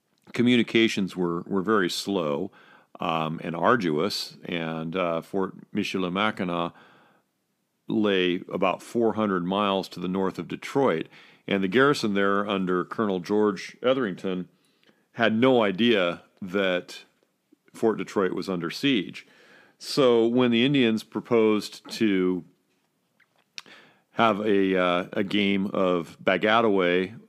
communications were, were very slow um, and arduous, and uh, Fort Michilimackinac. Lay about 400 miles to the north of Detroit, and the garrison there under Colonel George Etherington had no idea that Fort Detroit was under siege. So, when the Indians proposed to have a, uh, a game of bagadaway,